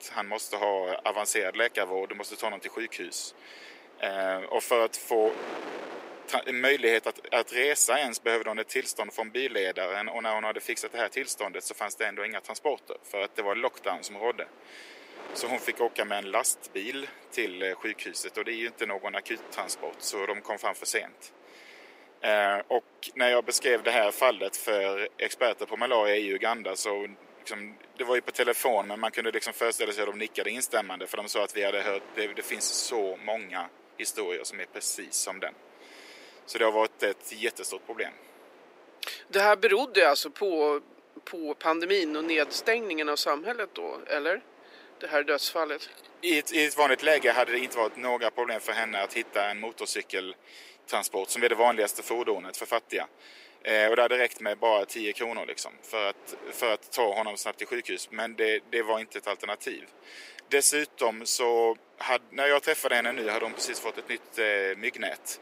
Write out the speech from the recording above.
han måste ha avancerad läkarvård, och måste ta honom till sjukhus. Och För att få möjlighet att, att resa ens behövde hon ett tillstånd från biledaren och när hon hade fixat det här tillståndet så fanns det ändå inga transporter för att det var lockdown som rådde. Så hon fick åka med en lastbil till sjukhuset och det är ju inte någon akuttransport så de kom fram för sent. Eh, och när jag beskrev det här fallet för experter på malaria i Uganda, så liksom, det var ju på telefon, men man kunde liksom föreställa sig att de nickade instämmande för de sa att vi hade hört det, det finns så många historier som är precis som den. Så det har varit ett jättestort problem. Det här berodde alltså på, på pandemin och nedstängningen av samhället då, eller? Det här dödsfallet. I, I ett vanligt läge hade det inte varit några problem för henne att hitta en motorcykeltransport, som är det vanligaste fordonet för fattiga. Eh, och det hade räckt med bara 10 kronor liksom, för, att, för att ta honom snabbt till sjukhus, men det, det var inte ett alternativ. Dessutom, så hade, när jag träffade henne nu hade hon precis fått ett nytt eh, myggnät.